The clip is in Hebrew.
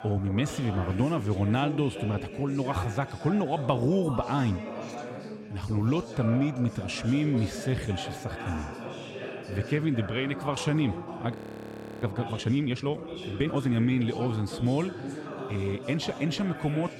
או ממסי ומארדונה ורונלדו, זאת אומרת, הכל נורא חזק, הכל נורא ברור בעין. אנחנו לא תמיד מתרשמים משכל של שחקנים. וקווין דה בריינה כבר שנים, אגב, כבר שנים יש לו בין אוזן ימין לאוזן שמאל, אין, ש, אין שם